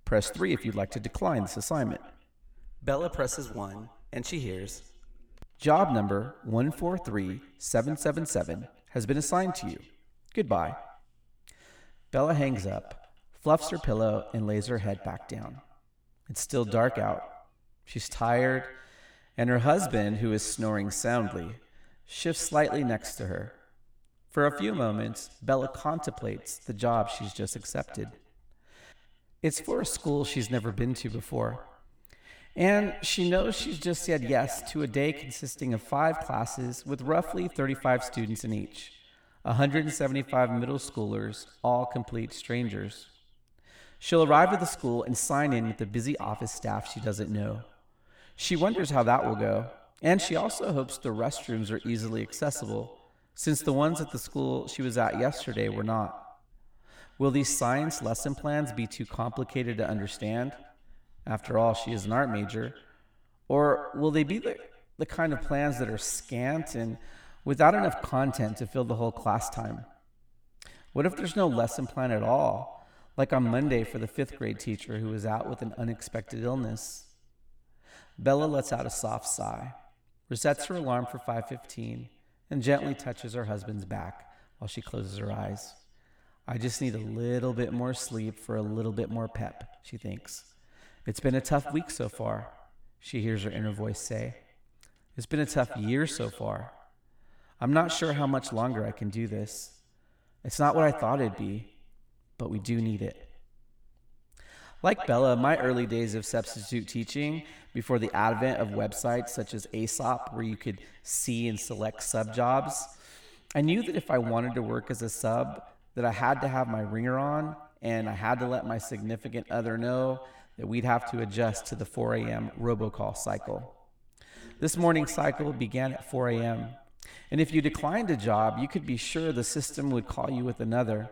Press 3 if you'd like to decline this assignment. Bella presses 1 and she hears Job number 143777 has been assigned to you. Goodbye. Bella hangs up, fluffs her pillow, and lays her head back down. It's still dark out. She's tired, and her husband, who is snoring soundly, shifts slightly next to her. For a few moments, Bella contemplates the job she's just accepted. It's for a school she's never been to before. And she knows she's just said yes to a day consisting of five classes with roughly 35 students in each 175 middle schoolers, all complete strangers. She'll arrive at the school and sign in with the busy office staff she doesn't know. She wonders how that will go, and she also hopes the restrooms are easily accessible, since the ones at the school she was at yesterday were not. Will these science lesson plans be too complicated to understand after all she is an art major? Or will they be the, the kind of plans that are scant and without enough content to fill the whole class time? What if there's no lesson plan at all, like on Monday for the 5th grade teacher who is out with an unexpected illness? Bella lets out a soft sigh, resets her alarm for 5:15, and gently touches her husband's back while she closes her eyes. I just need a little bit more sleep for a little bit more pep, she thinks. It's been a tough week so far, she hears her inner voice say. It's been a tough year so far. I'm not sure how much longer I can do this. It's not what I thought it'd be, but we do need it. Like Bella, my early days of substitute teaching before the advent of websites such as ASOP where you could see and select sub jobs. I knew that if I wanted to work as a sub, that I had to have my ringer on and I had to let my significant other know that we'd have to adjust to the 4 a.m. robocall cycle. This morning cycle began at 4 a.m. And if you declined a job, you could be sure the system would call you with another.